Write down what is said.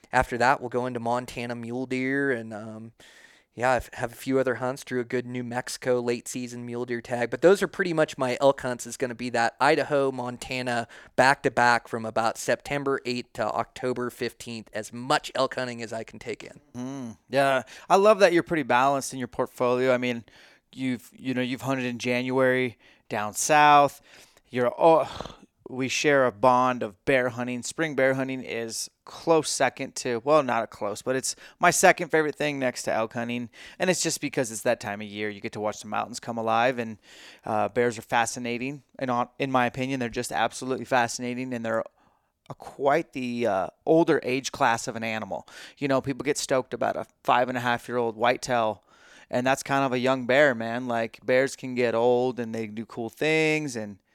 after that, we'll go into Montana mule deer, and um, yeah, I f- have a few other hunts. Drew a good New Mexico late season mule deer tag, but those are pretty much my elk hunts. Is going to be that Idaho, Montana back to back from about September eighth to October fifteenth. As much elk hunting as I can take in. Mm, yeah, I love that you're pretty balanced in your portfolio. I mean, you've you know you've hunted in January down south. You're oh. We share a bond of bear hunting. Spring bear hunting is close second to well, not a close, but it's my second favorite thing next to elk hunting. And it's just because it's that time of year you get to watch the mountains come alive, and uh, bears are fascinating. And in my opinion, they're just absolutely fascinating, and they're a, a, quite the uh, older age class of an animal. You know, people get stoked about a five and a half year old whitetail, and that's kind of a young bear, man. Like bears can get old, and they do cool things, and